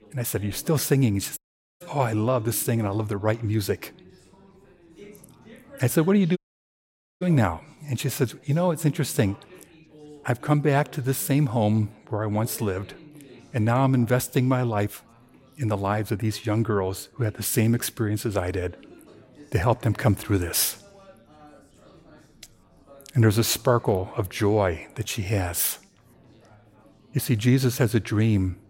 And I said, You're still singing? She says, Oh, I love this thing, and I love the right music. I said, What are you doing now? And she says, You know, it's interesting. I've come back to the same home where I once lived, and now I'm investing my life in the lives of these young girls who had the same experience as I did to help them come through this. And there's a sparkle of joy that she has. You see, Jesus has a dream,